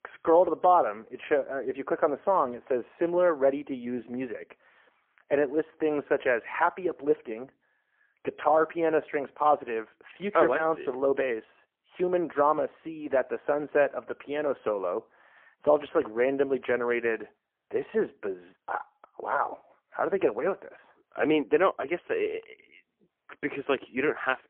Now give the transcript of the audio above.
Scroll to the bottom. It uh, if you click on the song, it says similar, ready to use music, and it lists things such as happy, uplifting, guitar, piano, strings, positive, future bounce with low bass, human drama. See that the sunset of the piano solo. It's all just like randomly generated. This is bizarre. Wow, how do they get away with this? i mean they're not i guess they, because like you don't have